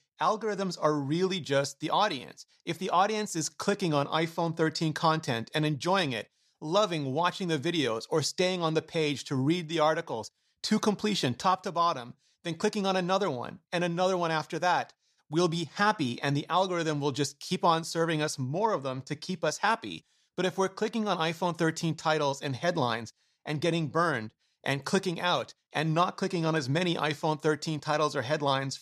Algorithms are really just the audience. If the audience is clicking on iPhone 13 content and enjoying it, loving watching the videos or staying on the page to read the articles to completion, top to bottom, then clicking on another one and another one after that, we'll be happy and the algorithm will just keep on serving us more of them to keep us happy. But if we're clicking on iPhone 13 titles and headlines and getting burned and clicking out and not clicking on as many iPhone 13 titles or headlines